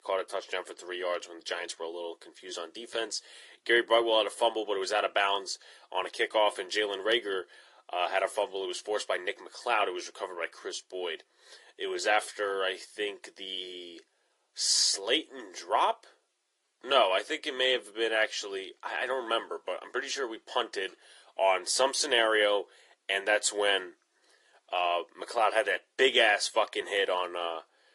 caught a touchdown for three yards when the Giants were a little confused on defense. Gary Brightwell had a fumble, but it was out of bounds on a kickoff, and Jalen Rager... Uh, had a fumble it was forced by nick mcleod it was recovered by chris boyd it was after i think the slayton drop no i think it may have been actually i don't remember but i'm pretty sure we punted on some scenario and that's when uh, mcleod had that big ass fucking hit on uh,